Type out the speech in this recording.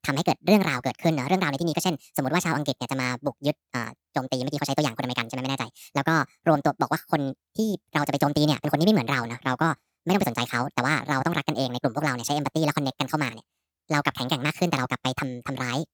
ทาให้เกิดเรื่องราวเกิดขึ้นเนาะเรื่องราวในที่นี้ก็เช่นสมมุติว่าชาวอังกฤษเนี่ยจะมาบุกยึดอ่โจมตีเมื่อกี้เขาใช้ตัวอย่างคนอเมริกันใช่ไหมไม่แน่ใจแล้วก็รวมตัวบอกว่าคนที่เราจะไปโจมตีเนี่ยเป็นคนที่ไม่เหมือนเราเนาะเราก็ไม่ต้องไปสนใจเขาแต่ว่าเราต้องรักกันเองในกลุ่มพวกเราเนี่ยใช้เอมบัตตีแลวคอนเน็กกันเข้ามาเนี่ยเรากลับแข็งแกร่งมากขึ้นแต่เรากลับไปทําทําร้าย